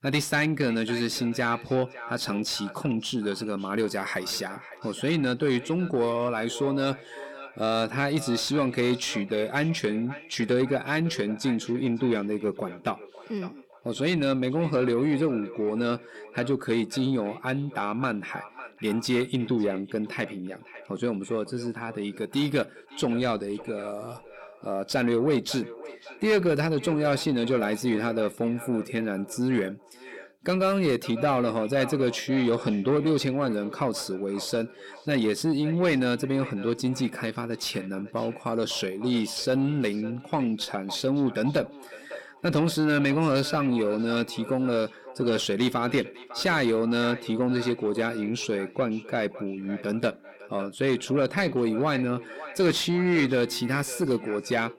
那第三个呢，就是新加坡，它长期控制的这个马六甲海峡。哦，所以呢，对于中国来说呢。呃，他一直希望可以取得安全，取得一个安全进出印度洋的一个管道，嗯，哦，所以呢，湄公河流域这五国呢，它就可以经由安达曼海连接印度洋跟太平洋，哦，所以我们说这是它的一个第一个重要的一个呃战略位置，第二个它的重要性呢，就来自于它的丰富天然资源。刚刚也提到了哈，在这个区域有很多六千万人靠此为生，那也是因为呢，这边有很多经济开发的潜能，包括了水利、森林、矿产、生物等等。那同时呢，湄公河上游呢提供了这个水利发电，下游呢提供这些国家饮水、灌溉、捕鱼等等。啊，所以除了泰国以外呢，这个区域的其他四个国家